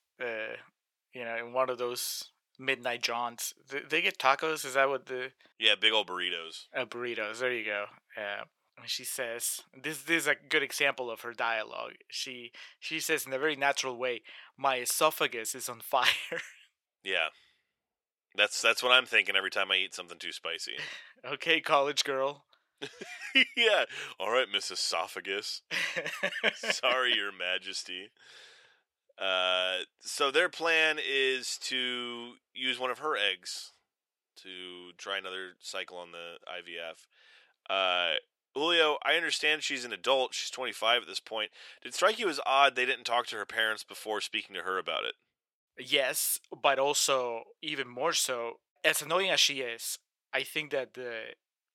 uh you know in one of those midnight jaunts Th- they get tacos is that what the yeah big old burritos uh, burritos there you go yeah uh, and she says this, this is a good example of her dialogue she she says in a very natural way my esophagus is on fire yeah that's that's what i'm thinking every time i eat something too spicy okay college girl yeah all right miss esophagus sorry your majesty uh so their plan is to use one of her eggs to try another cycle on the ivf uh Julio, I understand she's an adult. she's 25 at this point. Did it strike you as odd they didn't talk to her parents before speaking to her about it? Yes, but also even more so, as annoying as she is, I think that the,